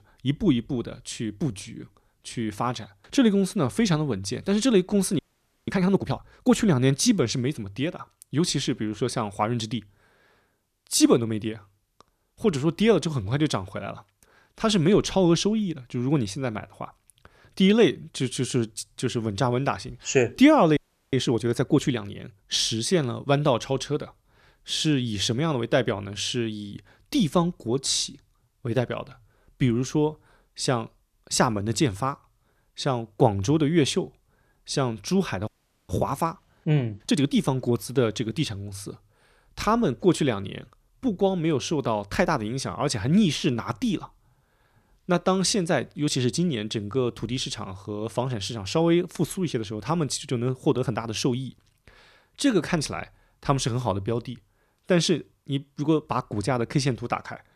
，一步一步的去布局、去发展。这类公司呢，非常的稳健。但是这类公司，你看一看他们的股票，过去两年基本是没怎么跌的。尤其是比如说像华润置地，基本都没跌，或者说跌了就很快就涨回来了。它是没有超额收益的。就如果你现在买的话，第一类就就是就是稳扎稳打型。第二类是我觉得在过去两年实现了弯道超车的，是以什么样的为代表呢？是以。地方国企为代表的，比如说像厦门的建发，像广州的越秀，像珠海的华发，嗯，这几个地方国资的这个地产公司，他们过去两年不光没有受到太大的影响，而且还逆势拿地了。那当现在，尤其是今年整个土地市场和房产市场稍微复苏一些的时候，他们其实就能获得很大的受益。这个看起来他们是很好的标的，但是。你如果把股价的 K 线图打开